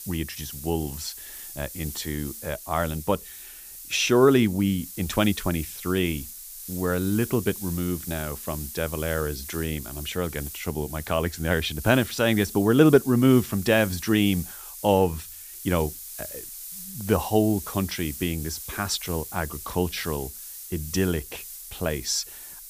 reintroduce wolves uh, into uh, Ireland. But surely we, in 2023, we're a little bit removed now from De Valera's dream and I'm sure I'll get into trouble with my colleagues in the Irish Independent for saying this but we're a little bit removed from Dev's dream of you know uh, the whole country being this pastoral agricultural idyllic place